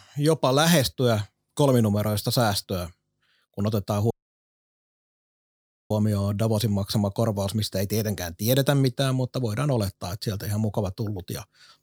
jopa lähestyä kolminumeroista säästöä, kun otetaan huomioon Davosin maksama korvaus, mistä ei tietenkään tiedetä mitään, mutta voidaan olettaa, että sieltä ihan mukava tullut ja